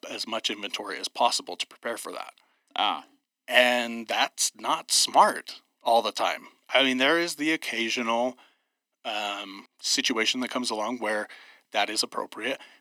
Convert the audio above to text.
as much inventory as possible to prepare for that ah. and that's not smart all the time I mean there is the occasional um, situation that comes along where that is appropriate